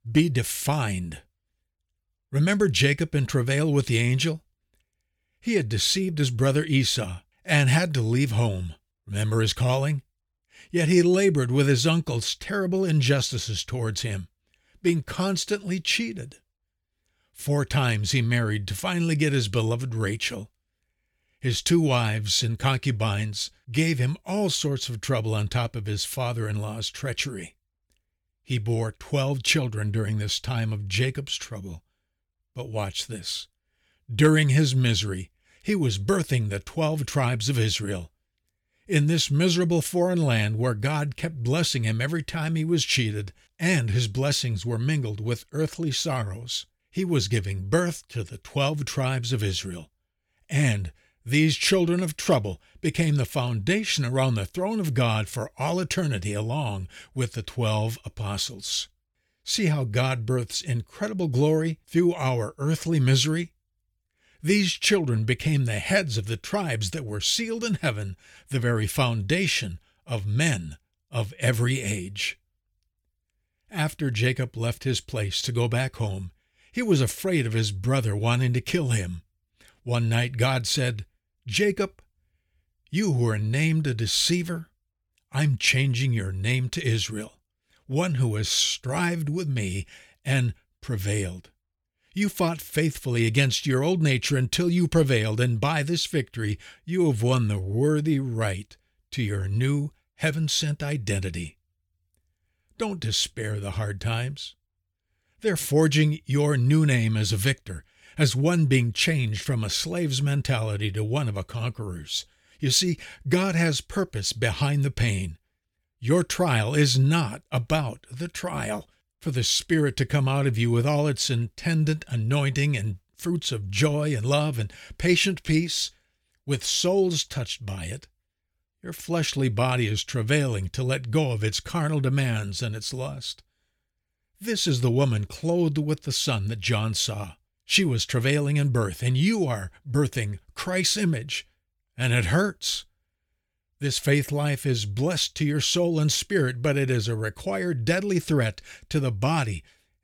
be defined. Remember Jacob in travail with the angel? He had deceived his brother Esau and had to leave home. Remember his calling? Yet he labored with his uncle's terrible injustices towards him, being constantly cheated. Four times he married to finally get his beloved Rachel his two wives and concubines gave him all sorts of trouble on top of his father-in-law's treachery he bore 12 children during this time of jacob's trouble but watch this during his misery he was birthing the 12 tribes of israel in this miserable foreign land where god kept blessing him every time he was cheated and his blessings were mingled with earthly sorrows he was giving birth to the 12 tribes of israel and these children of trouble became the foundation around the throne of God for all eternity, along with the twelve apostles. See how God births incredible glory through our earthly misery? These children became the heads of the tribes that were sealed in heaven, the very foundation of men of every age. After Jacob left his place to go back home, he was afraid of his brother wanting to kill him. One night God said, Jacob, you who are named a deceiver, I'm changing your name to Israel, one who has strived with me and prevailed. You fought faithfully against your old nature until you prevailed, and by this victory you have won the worthy right to your new heaven sent identity. Don't despair the hard times. They're forging your new name as a victor. As one being changed from a slave's mentality to one of a conqueror's. You see, God has purpose behind the pain. Your trial is not about the trial for the Spirit to come out of you with all its intended anointing and fruits of joy and love and patient peace with souls touched by it. Your fleshly body is travailing to let go of its carnal demands and its lust. This is the woman clothed with the sun that John saw. She was travailing in birth, and you are birthing Christ's image, and it hurts. This faith life is blessed to your soul and spirit, but it is a required deadly threat to the body